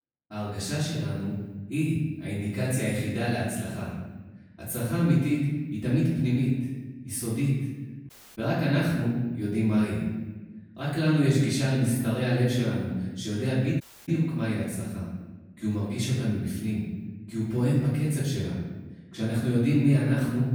ההרגשה שלנו היא האינדיקציה היחידה להצלחה. הצלחה אמיתית היא תמיד פנימית, היא סודית, ורק אנחנו יודעים מה היא. רק לנו יש גישה לנסתרי הלב שלנו, שיודע בדיוק מהי ההצלחה. כי הוא מרגיש אותה מבפנים, כי הוא פועם בקצב שלה. כשאנחנו יודעים מי אנחנו,